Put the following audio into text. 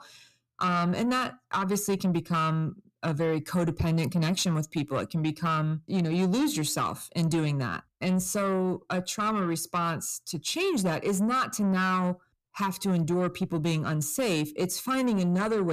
Um, and that obviously can become a very codependent connection with people it can become you know you lose yourself in doing that and so a trauma response to change that is not to now have to endure people being unsafe it's finding another